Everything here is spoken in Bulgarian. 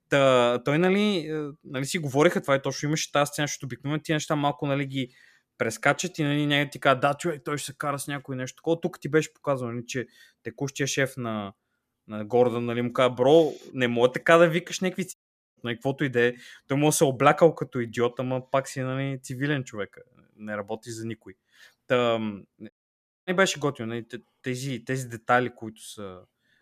Та, той нали, нали, си говориха, това е точно имаше тази сцена, защото обикновено тия неща малко нали ги прескачат и нали, някой ти казва, да, човек, той ще се кара с някой нещо Тук ти беше показано, че текущия шеф на, на города, нали, му казва, бро, не може така да викаш някакви цивилни, защото на каквото той му се облякал като идиот, ама пак си нали, цивилен човек, не работи за никой. Тъм, нали, беше готино, нали, тези, тези детали, които са.